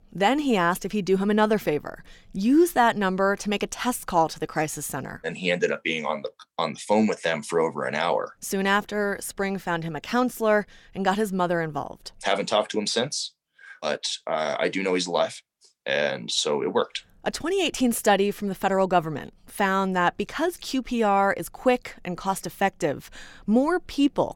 Then he asked if he'd do him another favor. Use that number to make a test call to the crisis center. And he ended up being on the on the phone with them for over an hour. Soon after Spring found him a counselor and got his mother involved. Haven't talked to him since, but uh, I do know he's alive. And so it worked. A 2018 study from the federal government found that because QPR is quick and cost effective, more people